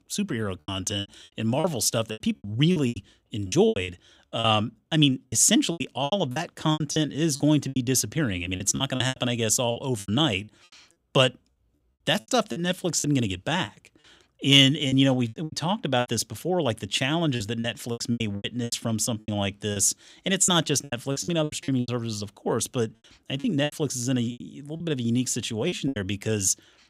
superhero content and Marvel stuff that people really enjoyed. Um, I mean, essentially, all of that content is going to be disappearing. I mean, it's not going to happen, I guess, all overnight, but. That's stuff that Netflix isn't going to get back. And, and you know, we, we talked about this before, like the challenges that Netflix may witness from something like this. And it's not just Netflix. I mean, other streaming services, of course, but I think Netflix is in a, a little bit of a unique situation there because